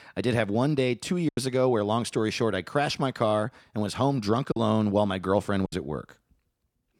I did have one day two years ago where, long story short, I crashed my car and was home drunk alone while my girlfriend was at work. Mm-hmm.